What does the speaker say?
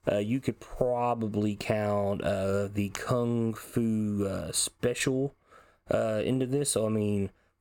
uh you could probably count uh the kung fu uh, special uh into this so i mean